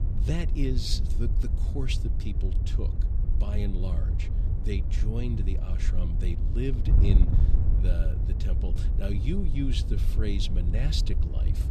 that is the the course that people took by and large they joined the ashram they lived in the the temple now you use the phrase monastic life